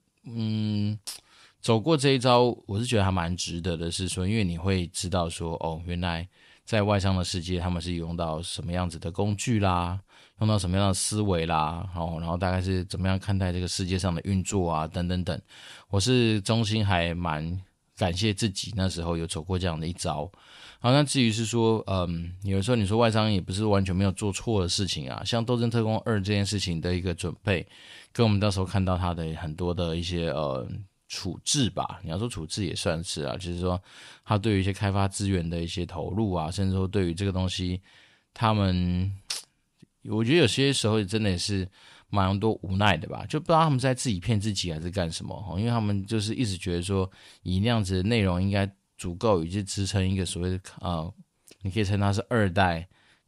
，嗯，走过这一招，我是觉得还蛮值得的，是说，因为你会知道说哦，原来在外商的世界，他们是用到什么样子的工具啦，用到什么样的思维啦，哦，然后大概是怎么样看待这个世界上的运作啊，等等等，我是中心还蛮。感谢自己那时候有走过这样的一招。好，那至于是说，嗯，有时候你说外商也不是完全没有做错的事情啊，像《斗争特工二》这件事情的一个准备，跟我们到时候看到他的很多的一些呃处置吧。你要说处置也算是啊，就是说他对于一些开发资源的一些投入啊，甚至说对于这个东西，他们我觉得有些时候真的也是。蛮多无奈的吧，就不知道他们在自己骗自己还是干什么哦，因为他们就是一直觉得说以那样子的内容应该足够，以及支撑一个所谓的呃，你可以称它是二代